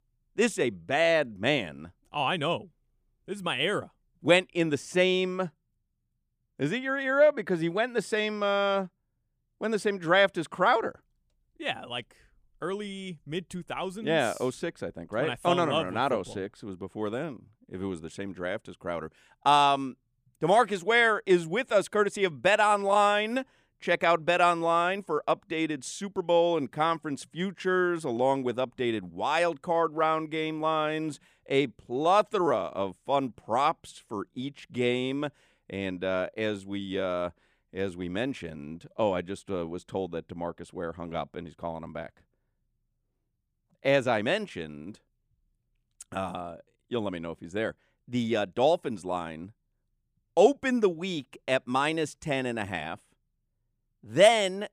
This is a bad man. Oh, I know. This is my era. Went in the same Is it your era? Because he went in the same uh went in the same draft as Crowder. Yeah, like early mid two thousands. Yeah, 06, I think, right? I oh no, no, no, no, no not football. 06. It was before then. If it was the same draft as Crowder. Um DeMarcus Ware is with us, courtesy of Bet Online. Check out Bet Online for updated Super Bowl and conference futures, along with updated Wild Card round game lines, a plethora of fun props for each game, and uh, as we uh, as we mentioned, oh, I just uh, was told that Demarcus Ware hung up and he's calling him back. As I mentioned, uh, you'll let me know if he's there. The uh, Dolphins line opened the week at minus ten and a half. Then